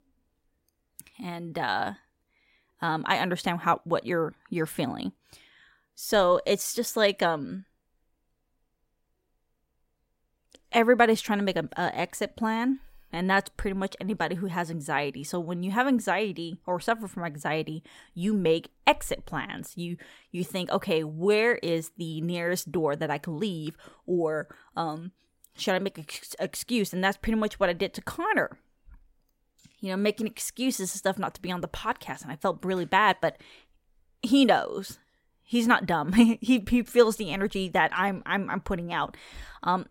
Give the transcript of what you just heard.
And uh, um, I understand how what you're you're feeling. So it's just like um everybody's trying to make a, a exit plan and that's pretty much anybody who has anxiety. So when you have anxiety or suffer from anxiety, you make exit plans. You you think, "Okay, where is the nearest door that I can leave or um should I make an ex- excuse?" And that's pretty much what I did to Connor. You know, making excuses and stuff not to be on the podcast and I felt really bad, but he knows. He's not dumb. he, he feels the energy that I'm I'm, I'm putting out, um,